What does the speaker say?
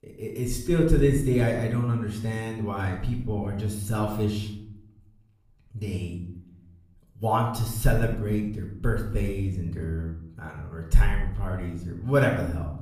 It's still to this day, I, I don't understand why people are just selfish. They. Want to celebrate their birthdays and their, I don't know, retirement parties or whatever the hell,